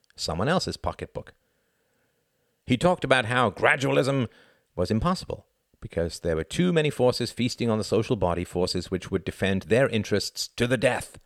someone else's pocketbook. He talked about how gradualism was impossible because there were too many forces feasting on the social body, forces which would defend their interests to the death.